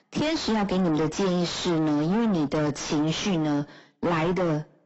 天使要给你们的建议是呢，因为你的情绪呢来的